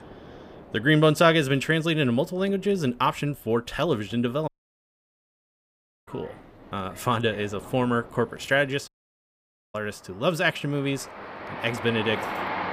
The Greenbone Saga has been translated into multiple languages and option for television development. cool. Uh, Fonda is a former corporate strategist artist who loves action movies and ex-Benedict.